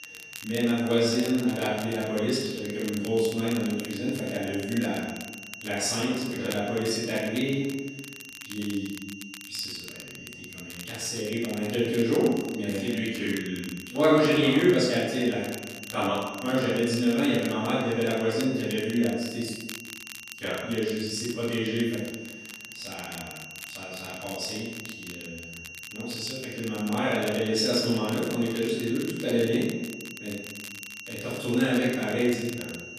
Mais ma voisine avait appelé la police parce qu'il y avait comme une grosse fenêtre dans notre cuisine. Fait qu'elle a vu la, la scène, Fait okay. que là, la police est arrivée. Puis, il, puis c'est ça. ben là, il a été comme incarcéré pendant quelques jours. Mais... C'est lui qui a eu le... Oui, moi, j'ai rien mère. eu parce qu'elle, tu sais... A... Un, j'avais 19 ans. Il y avait ma mère. Puis il y avait la voisine qui avait vu. Elle a dit, okay. il, a, il s'est protégé. Fait que ça, ça, ça a passé. Puis euh... non, c'est ça. Fait que là, ma mère, elle l'avait laissé à ce moment-là. Fait qu'on était juste les deux. Tout allait bien. Mais elle t'a retourné avec pareil, okay.